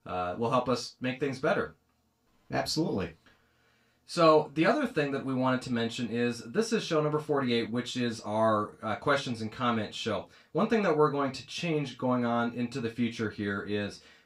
uh, will help us make things better. Absolutely. So, the other thing that we wanted to mention is this is show number 48, which is our uh, questions and comments show. One thing that we're going to change going on into the future here is